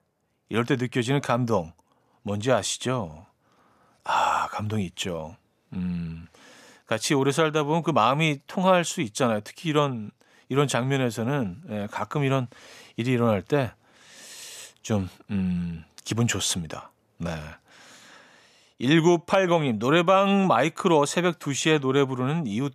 이럴 때 느껴지는 감동 뭔지 아시죠? 아 감동이 있죠. 음 같이 오래 살다 보면 그 마음이 통할 수 있잖아요. 특히 이런 이런 장면에서는 가끔 이런 일이 일어날 때좀 음. 기분 좋습니다. 네. 1 9 8 0님 노래방 마이크로 새벽 2시에 노래 부르는 이웃